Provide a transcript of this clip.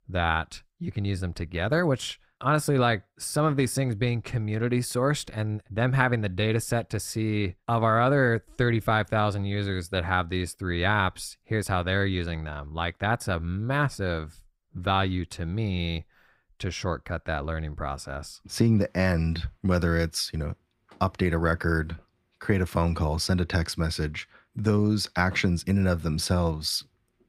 that you can use them together, which Honestly, like some of these things being community sourced and them having the data set to see of our other 35,000 users that have these three apps, here's how they're using them. Like, that's a massive value to me to shortcut that learning process. Seeing the end, whether it's, you know, update a record, create a phone call, send a text message, those actions in and of themselves